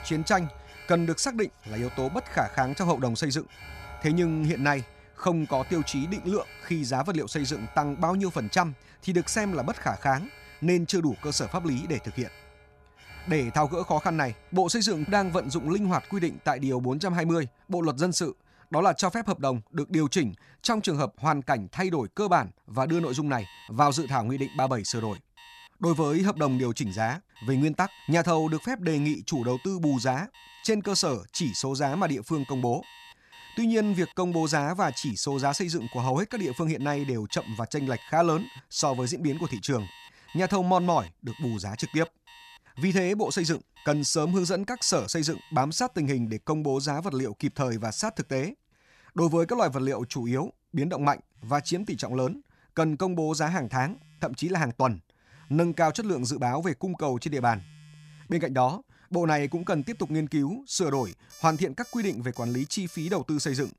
chiến tranh cần được xác định là yếu tố bất khả kháng cho hậu đồng xây dựng. Thế nhưng hiện nay, không có tiêu chí định lượng khi giá vật liệu xây dựng tăng bao nhiêu phần trăm thì được xem là bất khả kháng nên chưa đủ cơ sở pháp lý để thực hiện. Để thao gỡ khó khăn này, Bộ Xây dựng đang vận dụng linh hoạt quy định tại Điều 420 Bộ Luật Dân sự đó là cho phép hợp đồng được điều chỉnh trong trường hợp hoàn cảnh thay đổi cơ bản và đưa nội dung này vào dự thảo nghị định 37 sửa đổi. Đối với hợp đồng điều chỉnh giá, về nguyên tắc, nhà thầu được phép đề nghị chủ đầu tư bù giá trên cơ sở chỉ số giá mà địa phương công bố. Tuy nhiên, việc công bố giá và chỉ số giá xây dựng của hầu hết các địa phương hiện nay đều chậm và chênh lệch khá lớn so với diễn biến của thị trường. Nhà thầu mòn mỏi được bù giá trực tiếp vì thế, Bộ Xây dựng cần sớm hướng dẫn các sở xây dựng bám sát tình hình để công bố giá vật liệu kịp thời và sát thực tế. Đối với các loại vật liệu chủ yếu, biến động mạnh và chiếm tỷ trọng lớn, cần công bố giá hàng tháng, thậm chí là hàng tuần, nâng cao chất lượng dự báo về cung cầu trên địa bàn. Bên cạnh đó, bộ này cũng cần tiếp tục nghiên cứu, sửa đổi, hoàn thiện các quy định về quản lý chi phí đầu tư xây dựng,